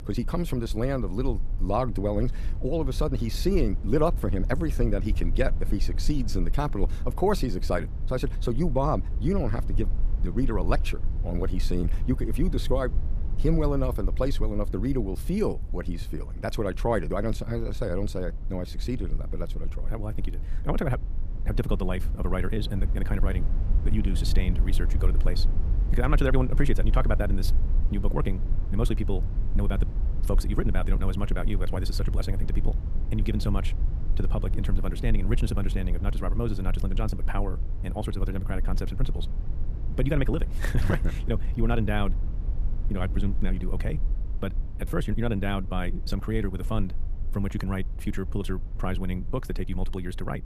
he comes from this land of little log dwellings all of a sudden he's seeing lit up for him everything that he can get if he succeeds in the capital of course he's excited so i said so you bob you don't have to give the reader a lecture on what he's seeing you could if you describe him well enough and the place well enough the reader will feel what he's feeling that's what i try to do i don't I say i don't say i know i succeeded in that but that's what i try uh, well i think you did i want to talk about how how difficult the life of a writer is, and the, and the kind of writing that you do—sustained research—you go to the place. Because I'm not sure that everyone appreciates that. And you talk about that in this new book, Working. You know, mostly people know about the folks that you've written about. They don't know as much about you. That's why this is such a blessing, I think, to people. And you've given so much to the public in terms of understanding and richness of understanding of not just Robert Moses and not just Lyndon Johnson, but power and all sorts of other democratic concepts and principles but you got to make a living. Right? you know, you were not endowed, you know, I presume now you do okay, but at first you're, you're not endowed by some creator with a fund from which you can write future Pulitzer prize winning books that take you multiple years to